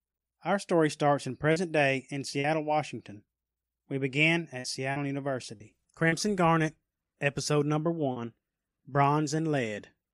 Our story starts in present day in Seattle, Washington. We begin at Seattle University. Crimson Garnet, Episode Number One, Bronze and Lead,